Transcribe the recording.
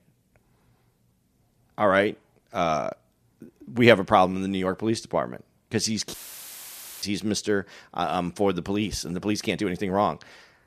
all right uh, we have a problem in the new york police department because he because he's mr um, for the police and the police can't do anything wrong